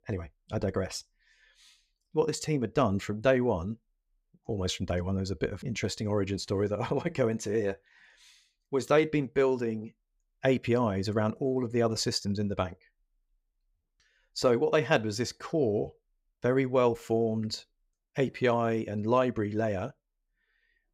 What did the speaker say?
Anyway, I digress. What this team had done from day one almost from day one there was a bit of interesting origin story that i won't like go into here was they'd been building apis around all of the other systems in the bank so what they had was this core very well formed api and library layer